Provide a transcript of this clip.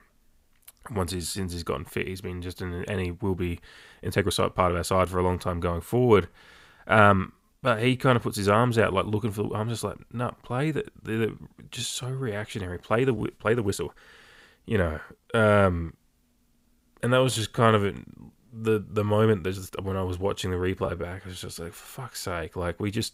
once he's since he's gotten fit, he's been just in, and he will be integral side, part of our side for a long time going forward. Um, but he kind of puts his arms out like looking for. The, I'm just like no play the, the, the... just so reactionary. Play the play the whistle, you know. Um, and that was just kind of. A, the, the moment there's just, when I was watching the replay back I was just like for fuck's sake like we just